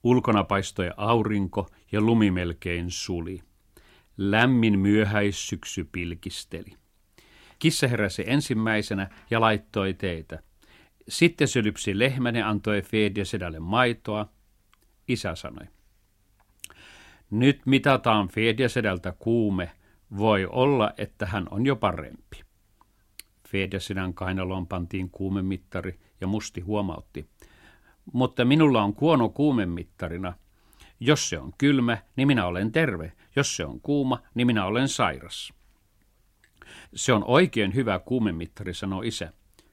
Ulkona paistoi aurinko ja lumi melkein suli. Lämmin myöhäissyksy pilkisteli. Kissa heräsi ensimmäisenä ja laittoi teitä. Sitten sylypsi lehmäni antoi Fedja-sedälle maitoa. Isä sanoi, nyt mitataan Fedja-sedältä kuume. Voi olla, että hän on jo parempi. Fedja-sedän kainaloon pantiin kuumemittari ja musti huomautti. Mutta minulla on kuono kuumemittarina. Jos se on kylmä, niin minä olen terve. Jos se on kuuma, niin minä olen sairas. Se on oikein hyvä kuumemittari, sanoi isä.